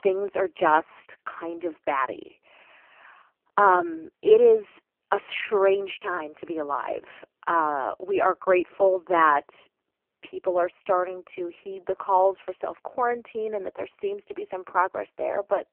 things are just kind of batty um it is a strange time to be alive uh we are grateful that People are starting to heed the calls for self quarantine, and that there seems to be some progress there. But